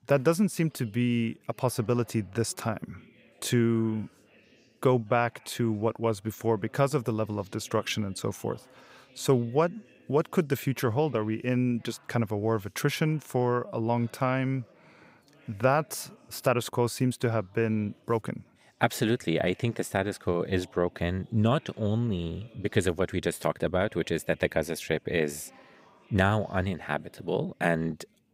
That doesn't seem to be a possibility this time to go back to what was before, because of the level of destruction and so forth. So what what could the future hold? Are we in just kind of a war of attrition for a long time? That status quo seems to have been broken. Absolutely. I think the status quo is broken, not only because of what we just talked about, which is that the Gaza Strip is now uninhabitable. And